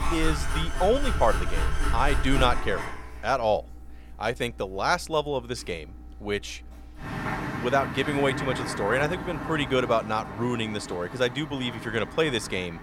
is the only part of the game I do not care for at all. I think the last level of this game, which, without giving away too much of the story, and I think we've been pretty good about not ruining the story, because I do believe if you're going to play this game,